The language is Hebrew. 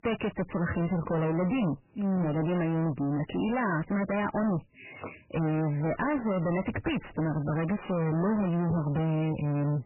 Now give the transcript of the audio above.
את הצרכים של כל הילדים. הילדים היו מגיעים לקהילה, זאת אומרת, היה עוני. ואז באמת הקפיץ, זאת אומרת, ברגע שלא היו הרבה